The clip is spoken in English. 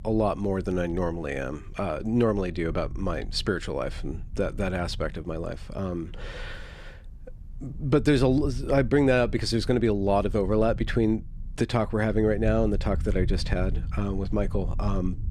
a lot more than I normally am uh, normally do about my spiritual life and that that aspect of my life. Um, But there's a I bring that up because there's going to be a lot of overlap between the talk we're having right now and the talk that I just had uh, with Michael. Um,